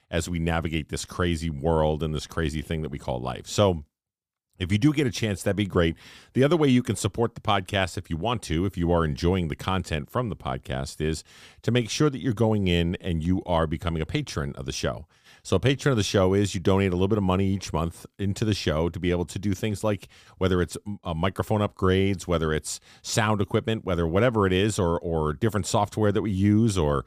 as we navigate this crazy world and this crazy thing that we call life. So if you do get a chance that'd be great. The other way you can support the podcast if you want to, if you are enjoying the content from the podcast is to make sure that you're going in and you are becoming a patron of the show. So a patron of the show is you donate a little bit of money each month into the show to be able to do things like whether it's a uh, microphone upgrades, whether it's sound equipment, whether whatever it is or or different software that we use or